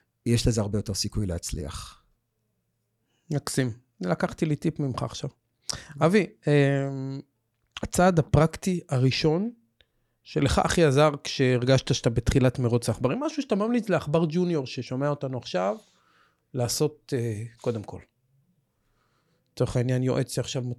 יש לזה הרבה יותר סיכוי להצליח. מקסים. לקחתי לי טיפ ממך עכשיו. אבי, הצעד הפרקטי הראשון שלך הכי עזר כשהרגשת שאתה בתחילת מרוץ עכברים, משהו שאתה ממליץ לעכבר ג'וניור ששומע אותנו עכשיו, לעשות קודם כל. לצורך העניין יועץ שעכשיו